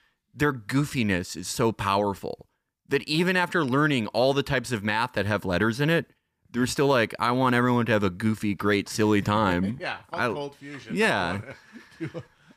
their goofiness is so powerful. That even after learning all the types of math that have letters in it, they're still like, "I want everyone to have a goofy, great, silly time." yeah, fun, I, cold fusion. Yeah, I